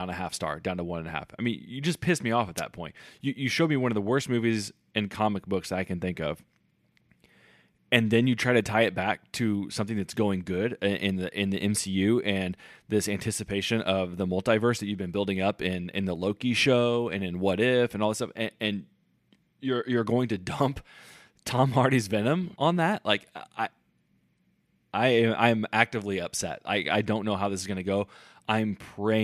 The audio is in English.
a half star, down to one and a half. I mean, you just pissed me off at that point. You you showed me one of the worst movies and comic books that I can think of, and then you try to tie it back to something that's going good in the in the MCU and this anticipation of the multiverse that you've been building up in in the Loki show and in What If and all this stuff, and, and you're you're going to dump tom hardy's venom on that like i i am, I am actively upset I, I don't know how this is going to go i'm